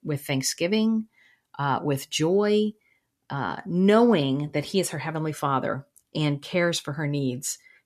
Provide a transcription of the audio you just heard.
with thanksgiving, uh, with joy, uh, knowing that He is her Heavenly Father and cares for her needs.